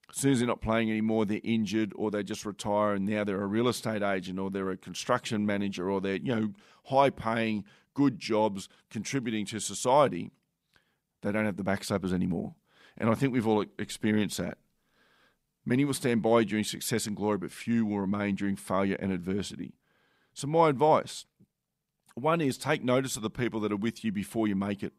as soon as they're not playing anymore, they're injured or they just retire and now they're a real estate agent or they're a construction manager or they're you know, high-paying, good jobs contributing to society. they don't have the backstabbers anymore. and i think we've all experienced that. many will stand by during success and glory, but few will remain during failure and adversity. so my advice, one is take notice of the people that are with you before you make it,